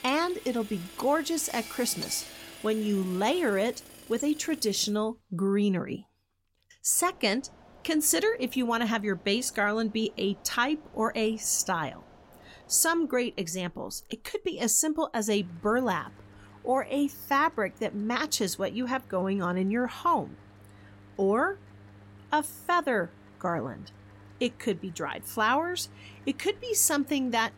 and it'll be gorgeous at Christmas when you layer it with a traditional greenery. Second, consider if you want to have your base garland be a type or a style. Some great examples. It could be as simple as a burlap or a fabric that matches what you have going on in your home or a feather garland. It could be dried flowers. It could be something that